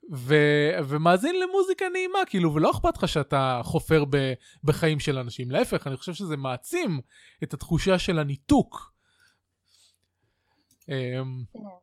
ו- ומאזין למוזיקה נעימה, כאילו, ולא אכפת לך שאתה חופר ב- בחיים של אנשים. להפך, אני חושב שזה מעצים את התחושה של הניתוק.